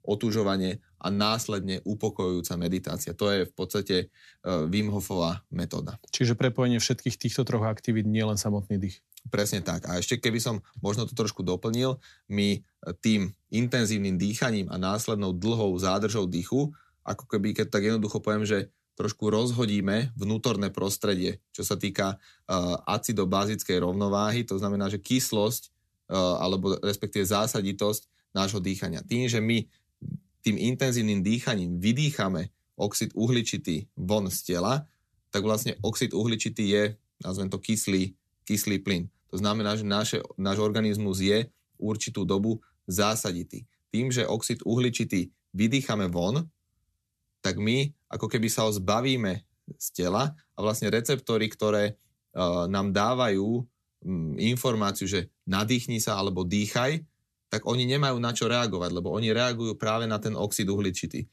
otúžovanie a následne upokojujúca meditácia. To je v podstate výmhofová metóda. Čiže prepojenie všetkých týchto troch aktivít, nielen samotný dých presne tak a ešte keby som možno to trošku doplnil my tým intenzívnym dýchaním a následnou dlhou zádržou dýchu ako keby keď tak jednoducho poviem že trošku rozhodíme vnútorné prostredie čo sa týka uh, acidobázickej rovnováhy to znamená že kyslosť uh, alebo respektíve zásaditosť nášho dýchania tým že my tým intenzívnym dýchaním vydýchame oxid uhličitý von z tela tak vlastne oxid uhličitý je nazvem to kyslý kyslý plyn to znamená, že náš naš organizmus je v určitú dobu zásaditý. Tým, že oxid uhličitý vydýchame von, tak my ako keby sa ho zbavíme z tela a vlastne receptory, ktoré e, nám dávajú m, informáciu, že nadýchni sa alebo dýchaj, tak oni nemajú na čo reagovať, lebo oni reagujú práve na ten oxid uhličitý.